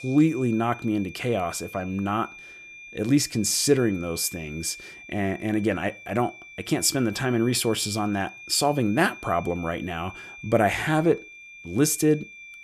knock me into chaos if I'm not at least considering those things. And, and again, I, I don't I can't spend the time and resources on that solving that problem right now. But I have it listed